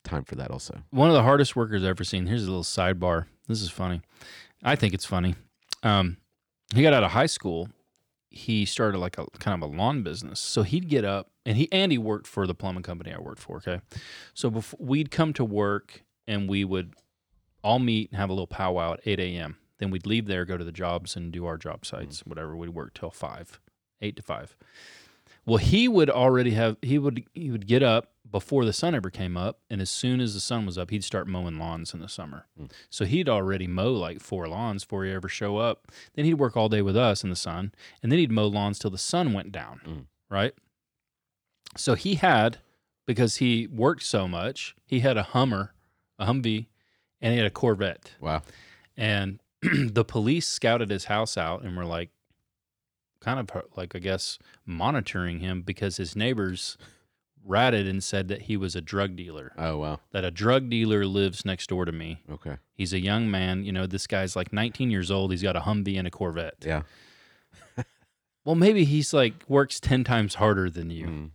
time for that. Also, one of the hardest workers I've ever seen. Here's a little sidebar. This is funny. I think it's funny. Um, he got out of high school. He started like a kind of a lawn business. So he'd get up and he and he worked for the plumbing company I worked for. Okay, so before, we'd come to work and we would all meet and have a little powwow at eight a.m then we'd leave there go to the jobs and do our job sites mm. whatever we'd work till 5 8 to 5 well he would already have he would he would get up before the sun ever came up and as soon as the sun was up he'd start mowing lawns in the summer mm. so he'd already mow like four lawns before he ever show up then he'd work all day with us in the sun and then he'd mow lawns till the sun went down mm. right so he had because he worked so much he had a hummer a humvee and he had a corvette wow and the police scouted his house out and were like kind of like I guess monitoring him because his neighbors ratted and said that he was a drug dealer. Oh wow. That a drug dealer lives next door to me. Okay. He's a young man. You know, this guy's like 19 years old. He's got a Humvee and a Corvette. Yeah. well, maybe he's like works ten times harder than you. Mm.